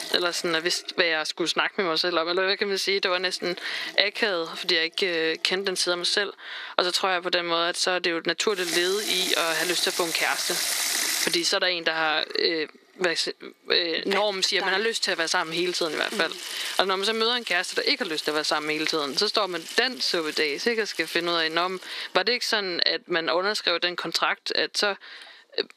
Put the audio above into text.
eller sådan, at jeg vidste, hvad jeg skulle snakke med mig selv om. Eller hvad kan man sige? Det var næsten akavet, fordi jeg ikke kendte den side af mig selv. Og så tror jeg på den måde, at så er det jo et naturligt led i at have lyst til at få en kæreste. Fordi så er der en, der har... Øh, øh, normen siger, at man har lyst til at være sammen hele tiden i hvert fald. Mm. Og når man så møder en kæreste, der ikke har lyst til at være sammen hele tiden, så står man den i dag, sikkert skal finde ud af en om. Var det ikke sådan, at man underskrev den kontrakt, at så